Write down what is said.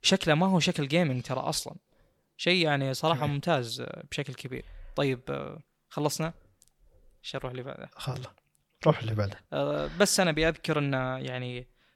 شكله ما هو شكل جيمنج ترى اصلا شيء يعني صراحه ممتاز بشكل كبير طيب خلصنا شنو نروح اللي بعده؟ خلص روح اللي بعده بس انا بذكر انه يعني